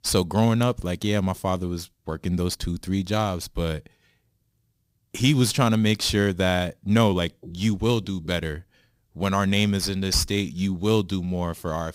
So growing up, like, yeah, my father was working those two, three jobs, but he was trying to make sure that no, like you will do better when our name is in this state, you will do more for our